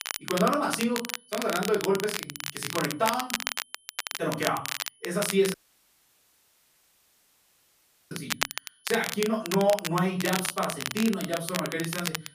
Y cuando hablo masivo, estamos hablando de golpes que, se que si conectaban, te noqueaba Es así de sencillo. O sea, aquí no, no, no hay jabs para sentir, no hay jabs para marcar distancia.